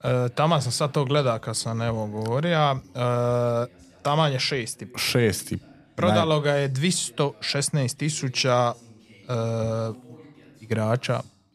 Taman sam sad to gleda kad sam evo govorio. E, taman je šesti. šesti Prodalo naj... ga je 216 tisuća e, igrača